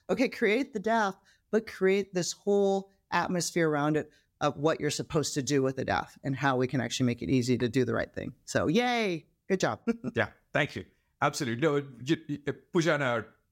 okay, create the DAF, but create this whole atmosphere around it of what you're supposed to do with the DAF and how we can actually make it easy to do the right thing. So yay. Good job. yeah. Thank you. Absolutely. You no, know, Pooja and I are